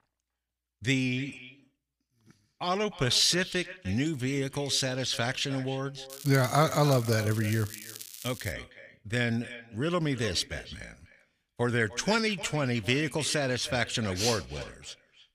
The Auto Pacific New Vehicle Satisfaction Awards. Yeah, I, I love that every year. Okay, then riddle me this, Batman. For their 2020 Vehicle Satisfaction Award winners,